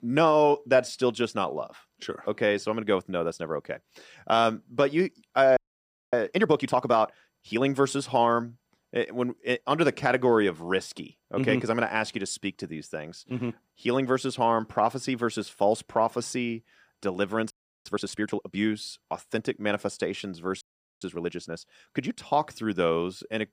no, that's still just not love. Sure. Okay. So I'm going to go with no, that's never okay. Um, but you, uh, in your book, you talk about healing versus harm it, when it, under the category of risky. Okay. Because mm-hmm. I'm going to ask you to speak to these things: mm-hmm. healing versus harm, prophecy versus false prophecy deliverance versus spiritual abuse authentic manifestations versus religiousness could you talk through those and,